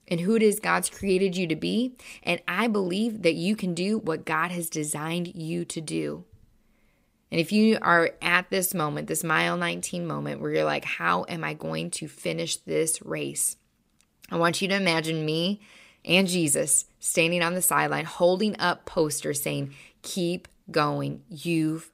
in who it is God's created you to be. And I believe that you can do what God has designed you to do. And if you are at this moment, this mile 19 moment, where you're like, how am I going to finish this race? I want you to imagine me and Jesus standing on the sideline holding up posters saying, keep going. You've